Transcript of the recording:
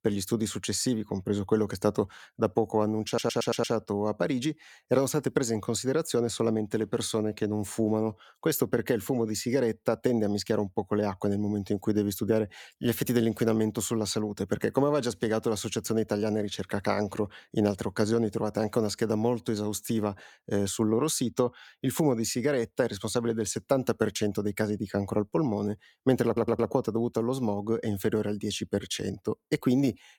per gli studi successivi, compreso quello che è stato da poco annunciato a Parigi, erano state prese in considerazione solamente le persone che non fumano. Questo perché il fumo di sigaretta tende a mischiare un po' le acque nel momento in cui devi studiare gli effetti dell'inquinamento sulla salute. Perché come aveva già spiegato l'Associazione Italiana Ricerca Cancro, in altre occasioni trovate anche una scheda molto esaustiva eh, sul loro sito, il fumo di sigaretta è responsabile del 70% dei casi di cancro al polmone, mentre la quota dovuta allo smog è inferiore. Al 10% e quindi